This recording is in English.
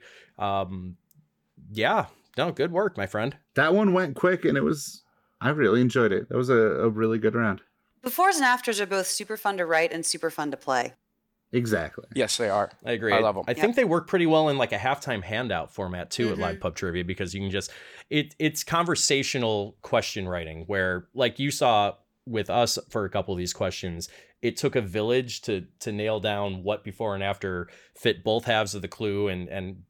Um, yeah, no, good work, my friend. That one went quick, and it was. I really enjoyed it. That was a, a really good round. Befores and afters are both super fun to write and super fun to play exactly yes they are i agree i love them i yep. think they work pretty well in like a halftime handout format too mm-hmm. at live pub trivia because you can just it it's conversational question writing where like you saw with us for a couple of these questions it took a village to to nail down what before and after fit both halves of the clue and and